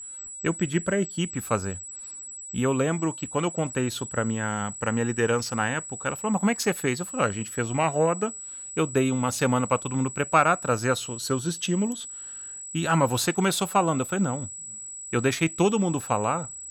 eu pedi para a equipe fazer. E eu lembro que quando eu contei isso para a minha, minha liderança na época, ela falou, mas como é que você fez? Eu falei, ah, a gente fez uma roda, eu dei uma semana para todo mundo preparar, trazer so, seus estímulos. E, ah, mas você começou falando. Eu falei, não. Eu deixei todo mundo falar